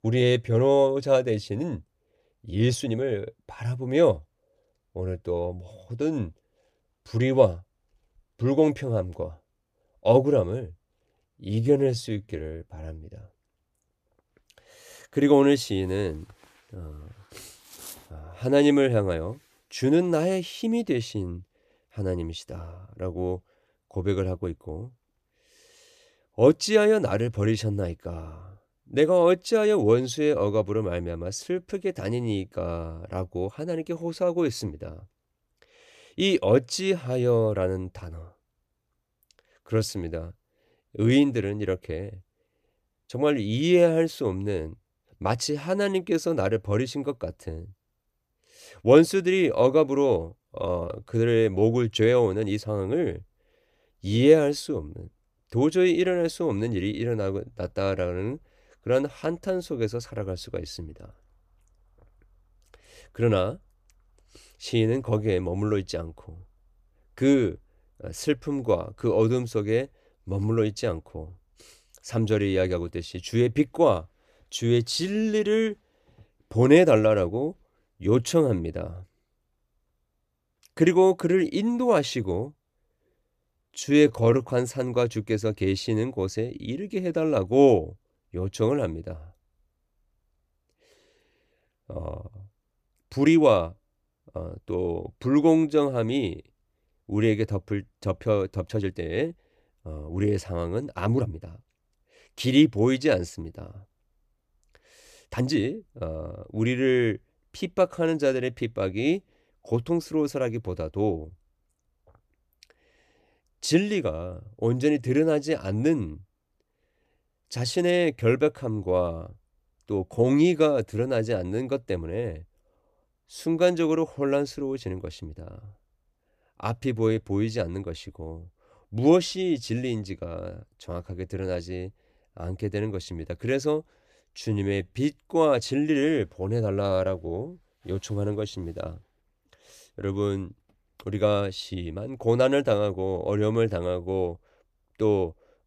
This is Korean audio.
우리의 변호사 되시는 예수님을 바라보며 오늘 또 모든 불의와 불공평함과 억울함을 이겨낼 수 있기를 바랍니다 그리고 오늘 시인은 하나님을 향하여 주는 나의 힘이 되신 하나님이시다라고 고백을 하고 있고 어찌하여 나를 버리셨나이까 내가 어찌하여 원수의 억압으로 말미암아 슬프게 다니니까라고 하나님께 호소하고 있습니다. 이 어찌하여라는 단어 그렇습니다. 의인들은 이렇게 정말 이해할 수 없는 마치 하나님께서 나를 버리신 것 같은 원수들이 억압으로 어, 그들의 목을 죄어오는 이 상황을 이해할 수 없는 도저히 일어날 수 없는 일이 일어나고 났다라는 그런 한탄 속에서 살아갈 수가 있습니다. 그러나 시인은 거기에 머물러 있지 않고 그 슬픔과 그 어둠 속에 머물러 있지 않고 삼절의 이야기하고 대이 주의 빛과 주의 진리를 보내달라라고 요청합니다. 그리고 그를 인도하시고 주의 거룩한 산과주께서 계시는 곳에 이르게 해달라 고, 요청을 합니다. 어, 의와 어, 또, 불공정함이 우리에게 덮을, 덮혀, 덮쳐질 때 m i Uregetop, top, top, top, top, top, top, top, top, top, top, top, top, 진리가 온전히 드러나지 않는 자신의 결백함과 또 공의가 드러나지 않는 것 때문에 순간적으로 혼란스러워지는 것입니다. 앞이 보이 보이지 않는 것이고 무엇이 진리인지가 정확하게 드러나지 않게 되는 것입니다. 그래서 주님의 빛과 진리를 보내 달라라고 요청하는 것입니다. 여러분 우리가 심한 고난을 당하고 어려움을 당하고